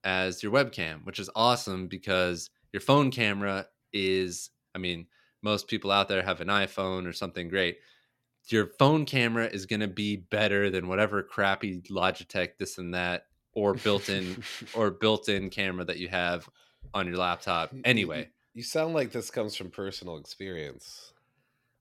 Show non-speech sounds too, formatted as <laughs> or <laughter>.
as your webcam which is awesome because your phone camera is i mean most people out there have an iphone or something great your phone camera is going to be better than whatever crappy logitech this and that or built-in <laughs> or built-in camera that you have on your laptop. Anyway, you sound like this comes from personal experience.